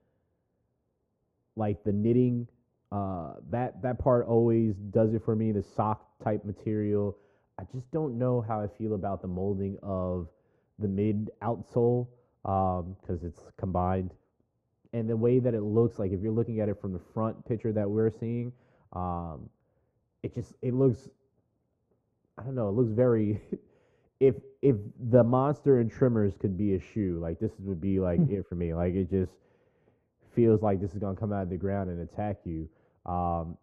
like the knitting. Uh that that part always does it for me. The sock type material. I just don't know how I feel about the molding of the mid outsole. Um, because it's combined. And the way that it looks, like if you're looking at it from the front picture that we're seeing, um it just it looks I don't know, it looks very if, if the monster and trimmers could be a shoe, like, this would be, like, it for me, like, it just feels like this is gonna come out of the ground and attack you, um,